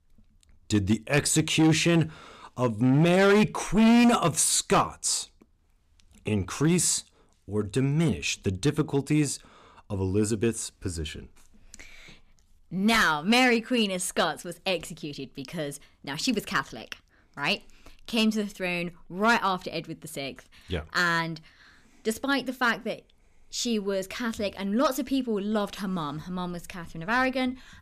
Did the execution of Mary, Queen of Scots, increase or diminish the difficulties of Elizabeth's position? Now, Mary Queen of Scots was executed because now she was Catholic, right? Came to the throne right after Edward VI, yeah. And despite the fact that she was Catholic, and lots of people loved her mum. Her mom was Catherine of Aragon,